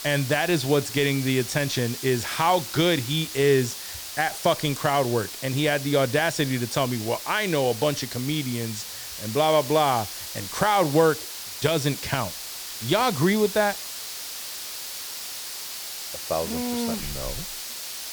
And that is what's getting the attention, is how good he is at fucking crowd work. And he had the audacity to tell me, well, I know a bunch of comedians and blah, blah, blah. And crowd work doesn't count. Do y'all agree with that? A